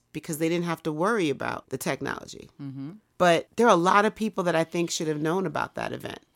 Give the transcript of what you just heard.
because they didn't have to worry about the technology. Mm-hmm. But there are a lot of people that I think should have known about that event,